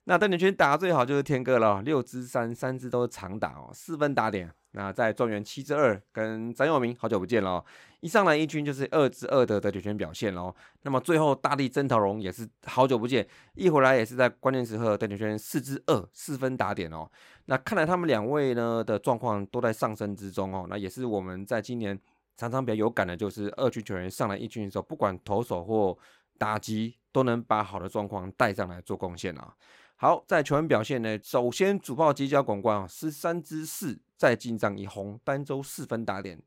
那邓铁军打的最好就是天哥了、哦，六支三，三支都是常打哦，四分打点。那在状元七支二，跟张友明好久不见了、哦，一上来一军就是二支二的邓铁军表现哦。那么最后大地曾投荣也是好久不见，一回来也是在关键时刻，邓铁军四支二，四分打点哦。那看来他们两位呢的状况都在上升之中哦。那也是我们在今年常常比较有感的，就是二军球员上来一军的时候，不管投手或打击，都能把好的状况带上来做贡献啊。好，在球员表现呢，首先主炮吉交广冠啊，十三之四再进账一红，单周四分打脸